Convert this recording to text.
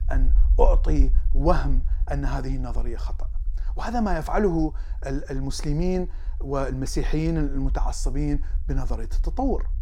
ان اعطي وهم ان هذه النظريه خطا. وهذا ما يفعله المسلمين والمسيحيين المتعصبين بنظريه التطور،